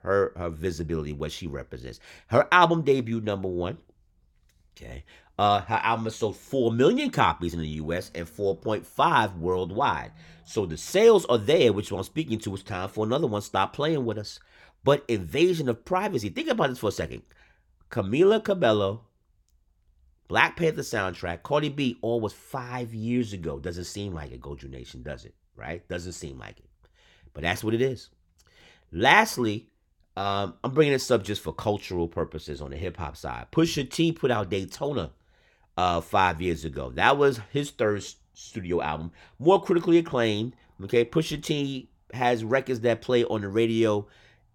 her, her visibility, what she represents. Her album debuted number one. Okay. Uh, her album sold four million copies in the U.S. and four point five worldwide. So the sales are there, which I'm speaking to. It's time for another one. Stop playing with us. But invasion of privacy. Think about this for a second. Camila Cabello. Black Panther soundtrack. Cardi B. All was five years ago. Doesn't seem like it. Goju Nation. Does it? Right. Doesn't seem like it. But that's what it is. Lastly. Um, I'm bringing this up just for cultural purposes on the hip hop side. Pusha T put out Daytona uh, five years ago. That was his third studio album. More critically acclaimed, okay? Pusha T has records that play on the radio